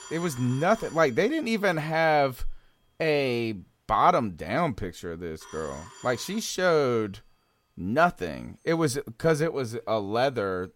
It was nothing like they didn't even have a bottom down picture of this girl. Like she showed nothing. It was because it was a leather